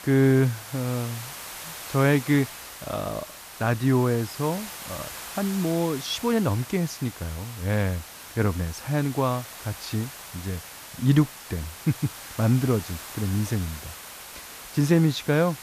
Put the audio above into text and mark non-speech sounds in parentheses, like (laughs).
그, 어, 저의 그, 어, 라디오에서, 어, 한뭐 15년 넘게 했으니까요. 예, 여러분의 사연과 같이 이제 이륙된, (laughs) 만들어진 그런 인생입니다. 진세민 씨가요, 어,